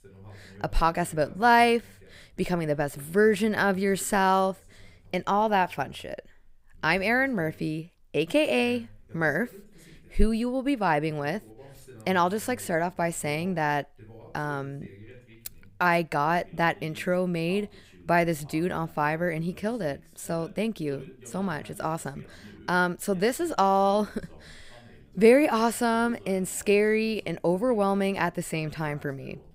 a podcast about life becoming the best version of yourself and all that fun shit i'm Aaron Murphy aka Murph who you will be vibing with and i'll just like start off by saying that um I got that intro made by this dude on Fiverr and he killed it. So, thank you so much. It's awesome. Um, so, this is all very awesome and scary and overwhelming at the same time for me.